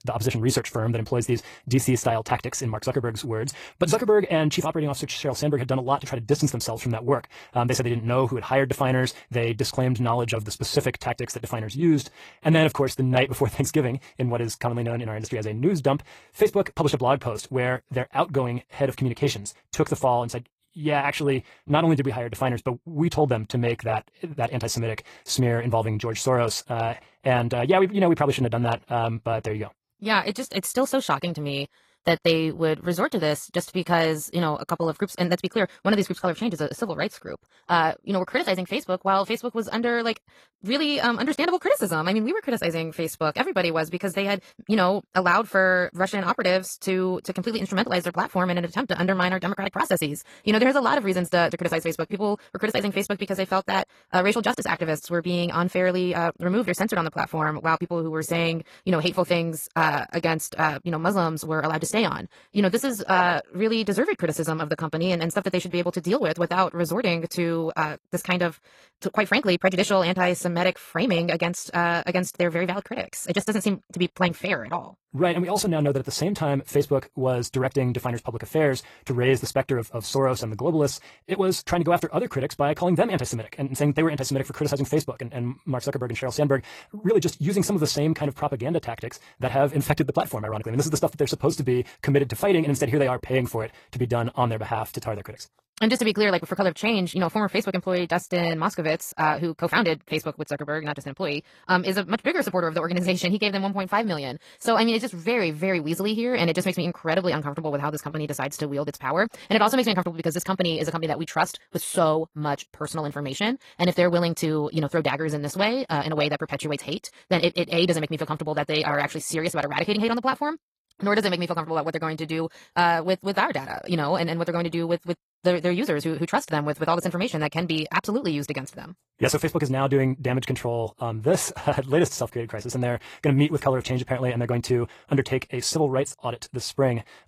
the opposition research firm that employs these DC style tactics, in Mark Zuckerberg's words. But Zuckerberg and Chief Operating Officer Sheryl Sandberg had done a lot to try to distance themselves from that work. Um, they said they didn't know who had hired Definers, they disclaimed knowledge of the specific tactics that Definers used. And then, of course, the night before Thanksgiving, in what is commonly known in our industry as a news dump, Facebook published a blog post where their outgoing head of communications took the fall and said, "Yeah, actually, not only did we hire Definers, but we told them to make that that anti-Semitic smear involving George Soros." Uh, and uh, yeah, we you know we probably shouldn't have done that, um, but there you go. Yeah, it just it's still so shocking to me that they would resort to this just because you know a couple of groups and let's be clear one of these groups color of change is a, a civil rights group uh you know we're criticizing facebook while facebook was under like really um, understandable criticism i mean we were criticizing facebook everybody was because they had you know allowed for russian operatives to to completely instrumentalize their platform in an attempt to undermine our democratic processes you know there is a lot of reasons to to criticize facebook people were criticizing facebook because they felt that uh, racial justice activists were being unfairly uh, removed or censored on the platform, while people who were saying, you know, hateful things uh, against, uh, you know, Muslims were allowed to stay on. You know, this is uh, really deserved criticism of the company and and stuff that they should be able to deal with without resorting to uh, this kind of. Quite frankly, prejudicial anti-Semitic framing against uh, against their very valid critics. It just doesn't seem to be playing fair at all. Right. And we also now know that at the same time, Facebook was directing definers public affairs to raise the specter of, of Soros and the globalists. It was trying to go after other critics by calling them anti-Semitic and saying that they were anti-Semitic for criticizing Facebook and, and Mark Zuckerberg and Sheryl Sandberg. Really, just using some of the same kind of propaganda tactics that have infected the platform. Ironically, I mean, this is the stuff that they're supposed to be committed to fighting, and instead, here they are paying for it to be done on their behalf to tar their critics. And just to be clear, like for color of change, you know, a former Facebook employee, Dustin Moskovitz, uh, who co-founded Facebook with Zuckerberg, not just an employee, um, is a much bigger supporter of the organization. He gave them one point five million. So I mean, it's just very, very weaselly here, and it just makes me incredibly uncomfortable with how this company decides to wield its power. And it also makes me uncomfortable because this company is a company that we trust with so much personal information and if they're willing to you know throw daggers in this way uh, in a way that perpetuates hate then it it a doesn't make me feel comfortable that they are actually serious about eradicating hate on the platform nor does it make me feel comfortable about what they're going to do uh, with with our data you know and and what they're going to do with with their their users who who trust them with with all this information that can be absolutely used against them yeah, so Facebook is now doing damage control on um, this uh, latest self-created crisis, and they're going to meet with color of change apparently, and they're going to undertake a civil rights audit this spring,